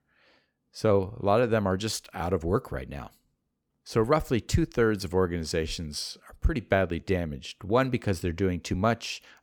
So, a lot of them are just out of work right now. So, roughly two thirds of organizations are pretty badly damaged one because they're doing too much,